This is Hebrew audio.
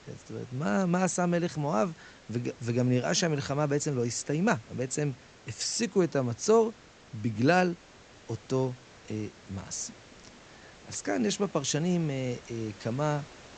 זאת אומרת, מה עשה מלך מואב, וגם נראה שהמלחמה בעצם לא הסתיימה, בעצם הפסיקו את המצור בגלל אותו אה, מעשה. אז כאן יש בפרשנים אה, אה, כמה